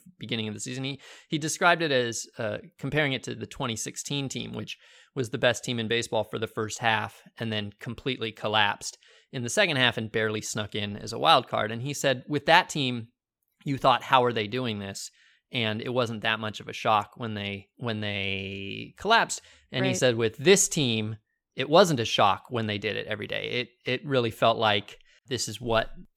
beginning of the season. He he described it as uh, comparing it to the 2016 team, which was the best team in baseball for the first half and then completely collapsed in the second half and barely snuck in as a wild card. And he said with that team, you thought how are they doing this? And it wasn't that much of a shock when they when they collapsed. And right. he said with this team, it wasn't a shock when they did it every day. It it really felt like this is what